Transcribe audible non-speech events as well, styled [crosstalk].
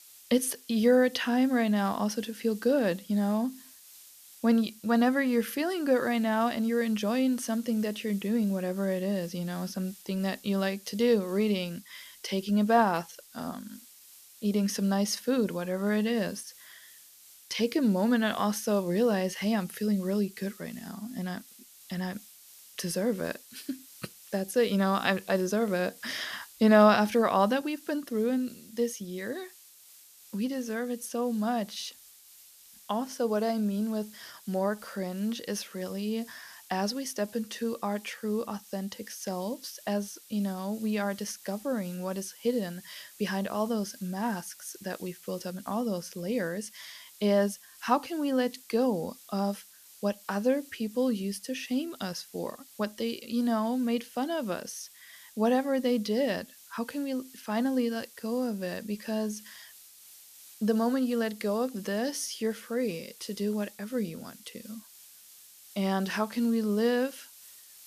it's your time right now also to feel good, you know. When you, whenever you're feeling good right now and you're enjoying something that you're doing whatever it is, you know, something that you like to do, reading, taking a bath, um eating some nice food, whatever it is. Take a moment and also realize, hey, I'm feeling really good right now and I and I deserve it. [laughs] That's it, you know, I I deserve it. You know, after all that we've been through in this year, we deserve it so much also what i mean with more cringe is really as we step into our true authentic selves as you know we are discovering what is hidden behind all those masks that we've built up and all those layers is how can we let go of what other people used to shame us for what they you know made fun of us whatever they did how can we finally let go of it because the moment you let go of this, you're free to do whatever you want to. And how can we live